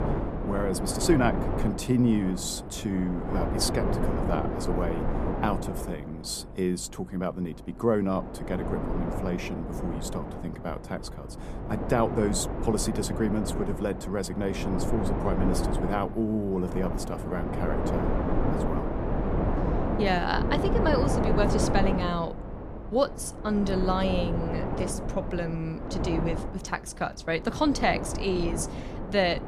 whereas Mr. Sunak continues to uh, be skeptical of that as a way out of things is talking about the need to be grown up to get a grip on inflation before you start to think about tax cuts. i doubt those policy disagreements would have led to resignations, falls of prime ministers, without all of the other stuff around character as well. yeah, i think it might also be worth just spelling out what's underlying this problem to do with, with tax cuts, right? the context is that